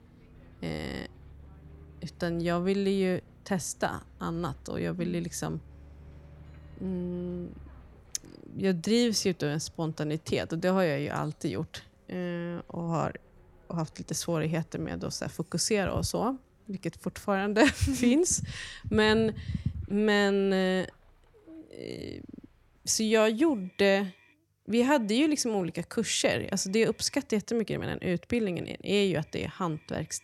utan jag ville ju testa annat, och jag ville liksom... Mm, jag drivs av en spontanitet, och det har jag ju alltid gjort. Eh, och har och haft lite svårigheter med att så här fokusera och så. Vilket fortfarande finns. Men, men, eh, så jag gjorde... Vi hade ju liksom olika kurser. Alltså det jag uppskattar jättemycket med den här utbildningen är, är ju att det är